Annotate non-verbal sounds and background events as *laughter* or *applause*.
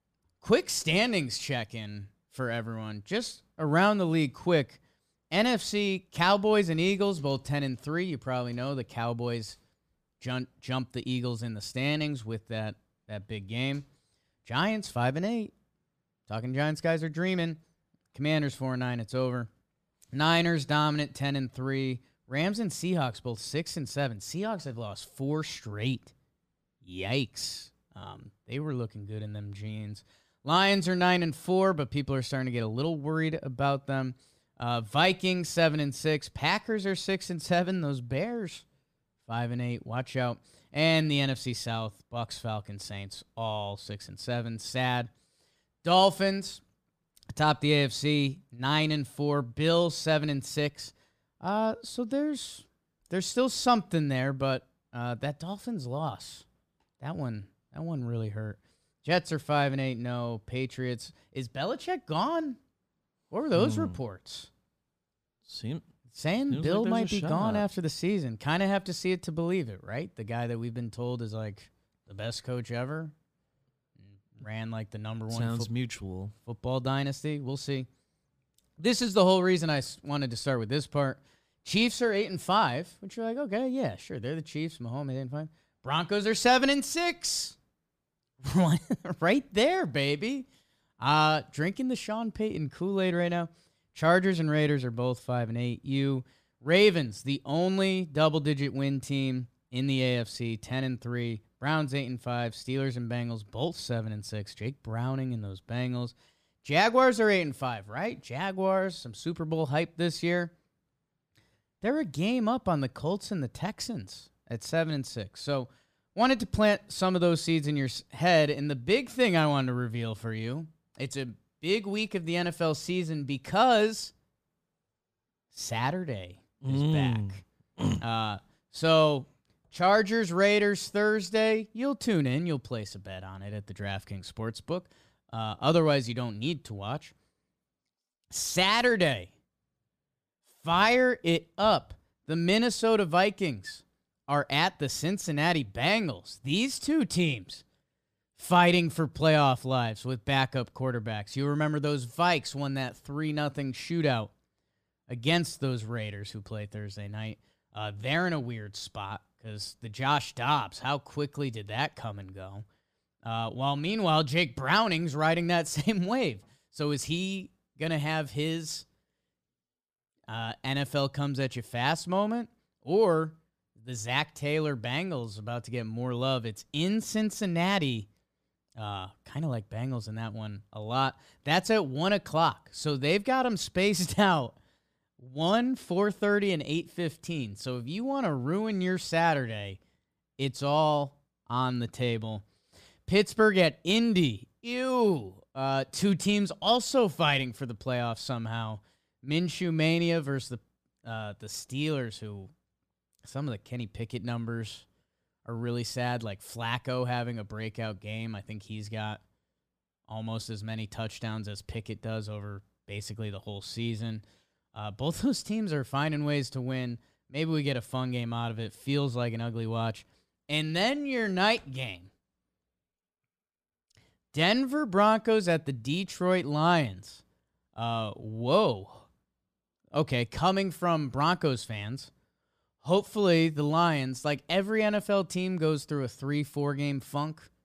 quick standings check-in for everyone. Just around the league, quick. NFC Cowboys and Eagles both ten and three. You probably know the Cowboys jumped jump the Eagles in the standings with that that big game. Giants five and eight. Talking Giants guys are dreaming. Commanders four and nine, it's over. Niners dominant ten and three. Rams and Seahawks both six and seven. Seahawks have lost four straight. Yikes! Um, they were looking good in them jeans. Lions are nine and four, but people are starting to get a little worried about them. Uh, Vikings seven and six. Packers are six and seven. Those Bears five and eight. Watch out! And the NFC South: Bucks, Falcons, Saints, all six and seven. Sad. Dolphins atop the AFC nine and four. Bill seven and six. Uh, so there's there's still something there, but uh, that Dolphins loss, that one, that one really hurt. Jets are five and eight. No Patriots. Is Belichick gone? What were those hmm. reports? Seem- Saying Bill like might be gone out. after the season. Kind of have to see it to believe it, right? The guy that we've been told is like the best coach ever. Ran like the number one Sounds fo- mutual football dynasty. We'll see. This is the whole reason I wanted to start with this part. Chiefs are eight and five, which you're like, okay, yeah, sure. They're the Chiefs. Mahomes, eight and five. Broncos are seven and six. *laughs* right there, baby. Uh, drinking the Sean Payton Kool-Aid right now. Chargers and Raiders are both five and eight. You Ravens, the only double-digit win team in the AFC, ten and three. Browns, 8 and 5. Steelers and Bengals, both 7 and 6. Jake Browning and those Bengals. Jaguars are 8 and 5, right? Jaguars, some Super Bowl hype this year. They're a game up on the Colts and the Texans at 7 and 6. So, wanted to plant some of those seeds in your head. And the big thing I wanted to reveal for you it's a big week of the NFL season because Saturday mm. is back. *clears throat* uh, so. Chargers, Raiders, Thursday. You'll tune in. You'll place a bet on it at the DraftKings Sportsbook. Uh, otherwise, you don't need to watch. Saturday, fire it up. The Minnesota Vikings are at the Cincinnati Bengals. These two teams fighting for playoff lives with backup quarterbacks. You remember those Vikes won that three nothing shootout against those Raiders who play Thursday night. Uh, they're in a weird spot. Because the Josh Dobbs, how quickly did that come and go? Uh, while meanwhile, Jake Browning's riding that same wave. So is he going to have his uh, NFL comes at you fast moment? Or the Zach Taylor Bengals about to get more love? It's in Cincinnati. Uh, kind of like Bengals in that one a lot. That's at one o'clock. So they've got them spaced out. One four thirty and eight fifteen. So if you want to ruin your Saturday, it's all on the table. Pittsburgh at Indy. Ew. Uh, two teams also fighting for the playoffs somehow. Minshew Mania versus the uh, the Steelers. Who some of the Kenny Pickett numbers are really sad. Like Flacco having a breakout game. I think he's got almost as many touchdowns as Pickett does over basically the whole season. Uh both those teams are finding ways to win. Maybe we get a fun game out of it. Feels like an ugly watch. And then your night game. Denver Broncos at the Detroit Lions. Uh whoa. Okay, coming from Broncos fans. Hopefully the Lions like every NFL team goes through a 3-4 game funk.